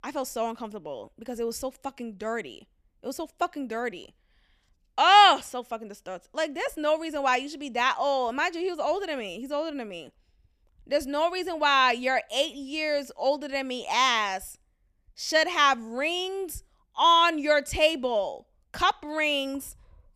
I felt so uncomfortable because it was so fucking dirty. It was so fucking dirty. Oh, so fucking starts Like, there's no reason why you should be that old. Mind you, he was older than me. He's older than me. There's no reason why you're eight years older than me. Ass should have rings on your table. Cup rings,